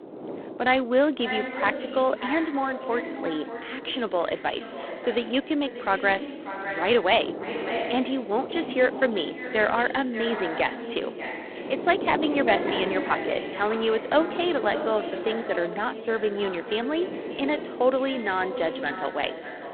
But I will give you practical and more importantly, actionable advice so that you can make progress right away. And you won't just hear it from me, there are amazing guests too. It's like having your bestie in your pocket telling you it's okay to let go of the things that are not serving you and your family in a totally non judgmental way.